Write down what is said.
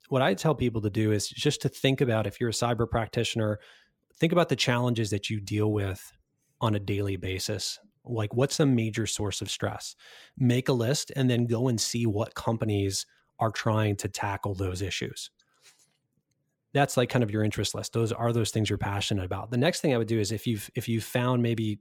what I tell people to do is just to think about if you're a cyber practitioner, think about the challenges that you deal with on a daily basis. Like what's a major source of stress? Make a list and then go and see what companies are trying to tackle those issues. That's like kind of your interest list. Those are those things you're passionate about. The next thing I would do is if you've if you've found maybe